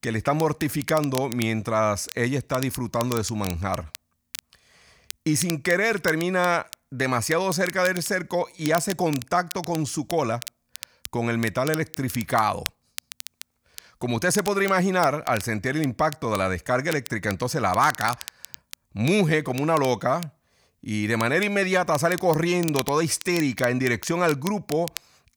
que le están mortificando mientras ella está disfrutando de su manjar. Y sin querer termina demasiado cerca del cerco y hace contacto con su cola con el metal electrificado. Como usted se podría imaginar, al sentir el impacto de la descarga eléctrica, entonces la vaca muge como una loca y de manera inmediata sale corriendo toda histérica en dirección al grupo